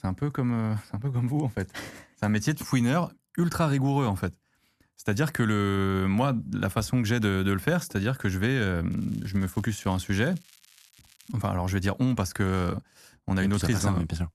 un peu comme, c'est un peu comme vous en fait. C'est un métier de fouineur ultra rigoureux en fait. C'est-à-dire que le moi, la façon que j'ai de, de le faire, c'est-à-dire que je vais, euh, je me focus sur un sujet. Enfin, alors je vais dire on parce que euh, on, a une autrice, ça, dans,